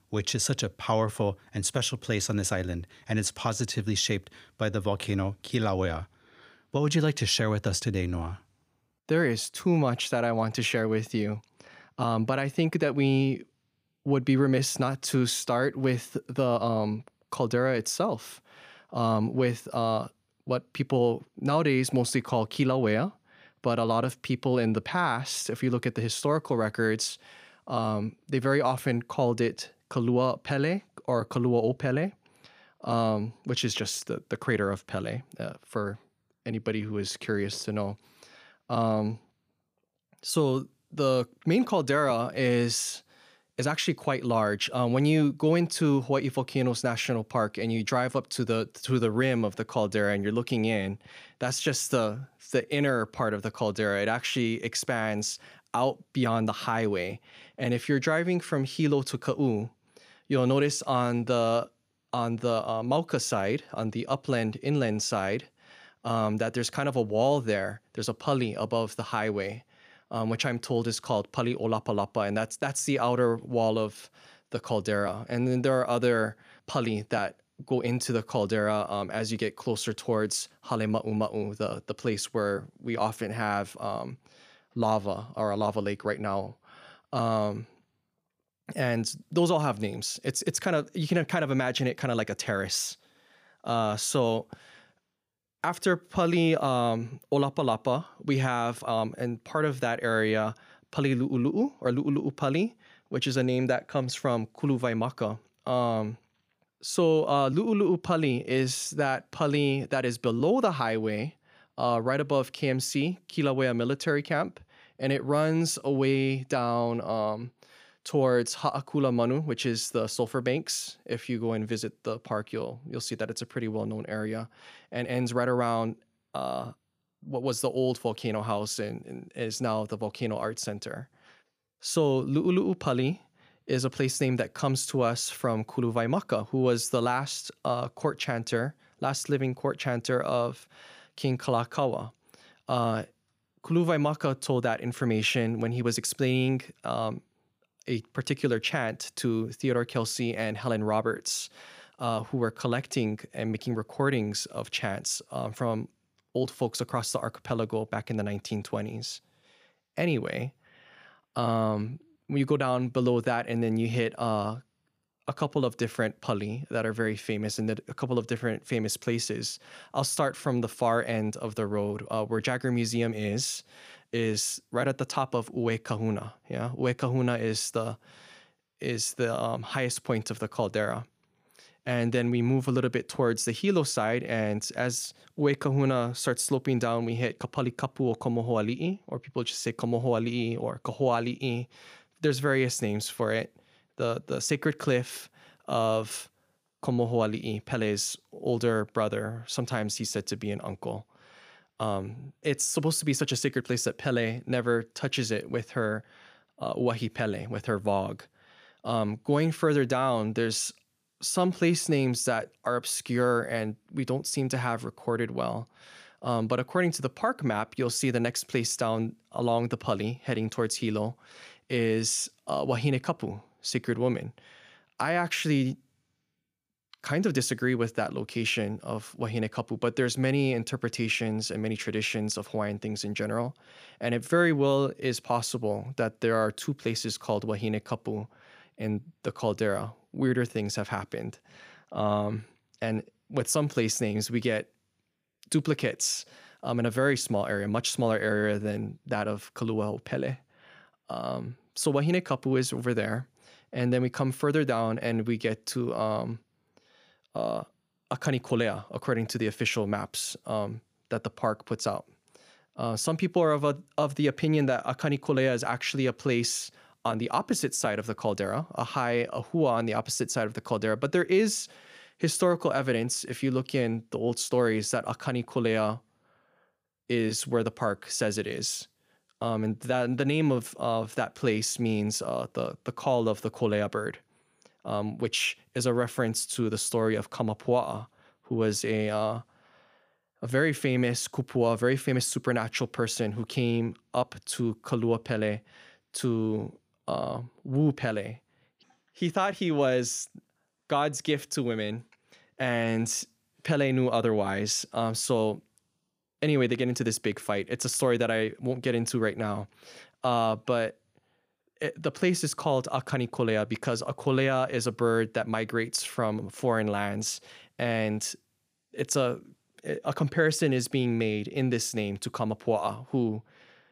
which is such a powerful and special place on this island, and it's positively shaped by the volcano Kilauea. What would you like to share with us today, Noah? There is too much that I want to share with you. Um, but I think that we would be remiss not to start with the um, caldera itself, um, with uh, what people nowadays mostly call Kilauea. But a lot of people in the past, if you look at the historical records, um, they very often called it Kalua Pele or Kalua Opele, um, which is just the, the crater of Pele uh, for anybody who is curious to know. Um, so, the main caldera is, is actually quite large. Um, when you go into Hawaii Volcanoes National Park and you drive up to the, to the rim of the caldera and you're looking in, that's just the, the inner part of the caldera. It actually expands out beyond the highway. And if you're driving from Hilo to Kau, you'll notice on the, on the uh, Mauka side, on the upland, inland side, um, that there's kind of a wall there. There's a pali above the highway, um, which I'm told is called Pali Olapalapa, and that's that's the outer wall of the caldera. And then there are other pali that go into the caldera um, as you get closer towards Halema'uma'u the the place where we often have um, lava or a lava lake right now. Um, and those all have names. It's it's kind of you can kind of imagine it kind of like a terrace. Uh, so. After Pali um, Olapalapa, we have, in um, part of that area, Pali Luulu'u or Luulu'u Pali, which is a name that comes from Kuluvai Maka. Um So uh, Luuluupali Pali is that Pali that is below the highway, uh, right above KMC, Kilauea Military Camp, and it runs away down. Um, Towards Haakula Manu, which is the sulfur banks. If you go and visit the park, you'll you'll see that it's a pretty well known area, and ends right around uh, what was the old volcano house and, and is now the volcano art center. So Upali is a place name that comes to us from Kuluvai Maka, who was the last uh, court chanter, last living court chanter of King Kalakaua. Uh, Maka told that information when he was explaining. Um, a particular chant to Theodore Kelsey and Helen Roberts, uh, who were collecting and making recordings of chants uh, from old folks across the archipelago back in the 1920s. Anyway, when um, you go down below that and then you hit uh, a couple of different Pali that are very famous and a couple of different famous places, I'll start from the far end of the road uh, where Jagger Museum is. Is right at the top of Uwe kahuna. Yeah. Uwe is the is the um, highest point of the caldera. And then we move a little bit towards the hilo side, and as Uekahuna starts sloping down, we hit Kapali Kapu o or people just say Komohualii or Kahualii. There's various names for it. The the sacred cliff of Komohualii, Pele's older brother. Sometimes he's said to be an uncle. Um, it's supposed to be such a sacred place that pele never touches it with her uh, wahi pele with her vogue um, going further down there's some place names that are obscure and we don't seem to have recorded well um, but according to the park map you'll see the next place down along the pali heading towards hilo is uh, wahine kapu sacred woman i actually kind of disagree with that location of Wahine Kapu but there's many interpretations and many traditions of Hawaiian things in general and it very well is possible that there are two places called Wahine Kapu in the caldera weirder things have happened um, and with some place names we get duplicates um, in a very small area much smaller area than that of kalua Opele. Um so Wahine Kapu is over there and then we come further down and we get to um, uh, Akani Kolea, according to the official maps um, that the park puts out, uh, some people are of, a, of the opinion that Akani Kolea is actually a place on the opposite side of the caldera, a high ahua on the opposite side of the caldera. But there is historical evidence. If you look in the old stories, that Akani Kolea is where the park says it is, um, and that and the name of, of that place means uh, the, the call of the Kolea bird. Um, which is a reference to the story of Kamapua'a, who was a uh, a very famous kupua, very famous supernatural person who came up to Kalua Pele, to uh, woo Pele. He thought he was God's gift to women and Pele knew otherwise. Um, so anyway, they get into this big fight. It's a story that I won't get into right now. Uh, but. It, the place is called akani kolea because akolea is a bird that migrates from foreign lands and it's a a comparison is being made in this name to kamapuaa who